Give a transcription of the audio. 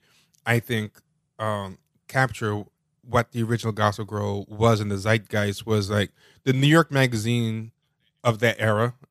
i think um capture what the original gospel girl was in the zeitgeist was like the new york magazine of that era